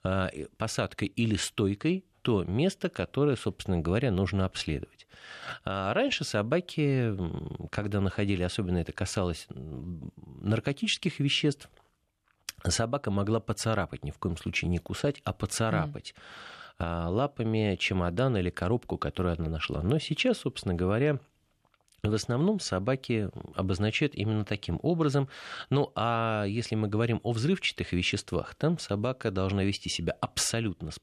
Посадкой или стойкой то место, которое, собственно говоря, нужно обследовать. Раньше собаки, когда находили особенно это касалось наркотических веществ, собака могла поцарапать, ни в коем случае не кусать, а поцарапать mm-hmm. лапами чемодан или коробку, которую она нашла. Но сейчас, собственно говоря, в основном собаки обозначают именно таким образом. Ну а если мы говорим о взрывчатых веществах, там собака должна вести себя абсолютно